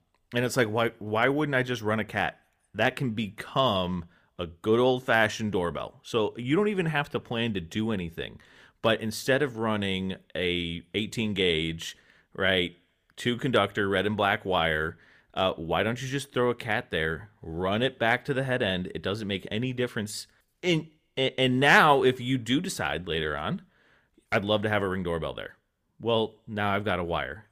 and it's like why why wouldn't I just run a cat that can become a good old-fashioned doorbell, so you don't even have to plan to do anything. But instead of running a 18 gauge, right, two conductor, red and black wire, uh, why don't you just throw a cat there, run it back to the head end? It doesn't make any difference. And and now, if you do decide later on, I'd love to have a ring doorbell there. Well, now I've got a wire,